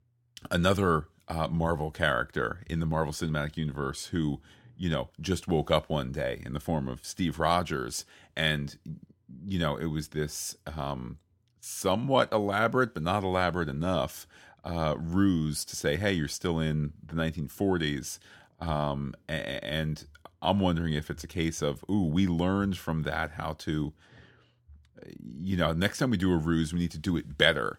another uh marvel character in the marvel cinematic universe who you know just woke up one day in the form of steve rogers and you know it was this um somewhat elaborate but not elaborate enough uh ruse to say hey you're still in the 1940s um and i'm wondering if it's a case of "Ooh, we learned from that how to you know next time we do a ruse we need to do it better